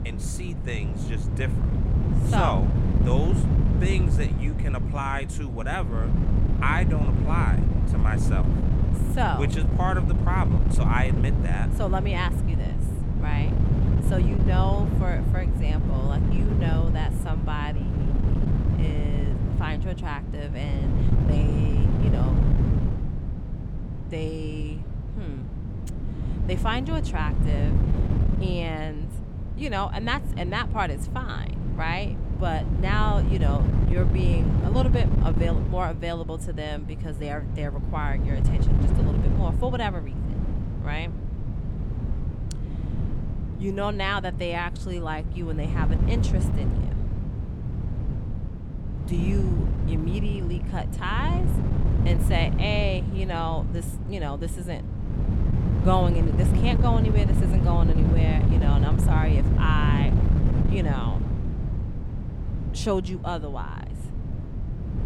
and see things just different. So, so those things that you can apply to whatever, I don't apply to myself. So which is part of the problem. So I admit that. So let me ask you this, right? So you know for for example, like you know that somebody is finds you attractive and they, you know, they hmm they find you attractive and you know, and that's, and that part is fine. Right. But now, you know, you're being a little bit avail- more available to them because they are, they're requiring your attention just a little bit more for whatever reason. Right. You know, now that they actually like you and they have an interest in you, do you immediately cut ties and say, Hey, you know, this, you know, this isn't, going any this can't go anywhere this isn't going anywhere you know and i'm sorry if i you know showed you otherwise